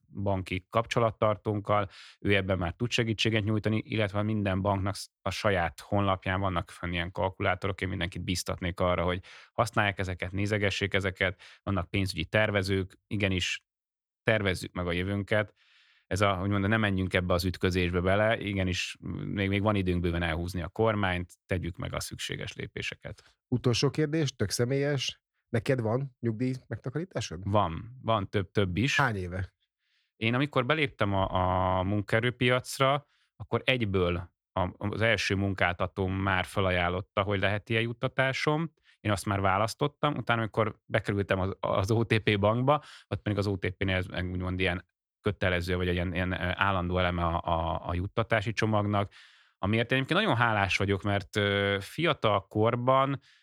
banki kapcsolattartónkkal, ő ebben már tud segítséget nyújtani, illetve minden banknak a saját honlapján vannak fenn ilyen kalkulátorok, én mindenkit biztatnék arra, hogy használják ezeket, nézegessék ezeket, vannak pénzügyi tervezők, igenis tervezzük meg a jövőnket, ez a, hogy mondom, nem menjünk ebbe az ütközésbe bele, igenis, még, még van időnk bőven elhúzni a kormányt, tegyük meg a szükséges lépéseket. Utolsó kérdés, tök személyes, neked van nyugdíj megtakarításod? Van, van több, több is. Hány éve? Én amikor beléptem a, a munkaerőpiacra, akkor egyből a, az első munkáltatóm már felajánlotta, hogy lehet ilyen juttatásom, én azt már választottam, utána, amikor bekerültem az, az OTP bankba, ott pedig az OTP-nél, úgymond ilyen Kötelező vagy egy ilyen, ilyen állandó eleme a, a, a juttatási csomagnak. Amiért én egyébként nagyon hálás vagyok, mert fiatal korban